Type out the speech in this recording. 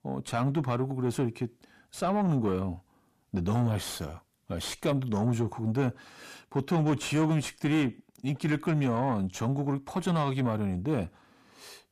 어, 장도 바르고 그래서 이렇게 싸먹는 거예요. 근데 너무 맛있어요. 식감도 너무 좋고. 근데 보통 뭐 지역 음식들이 인기를 끌면 전국으로 퍼져나가기 마련인데,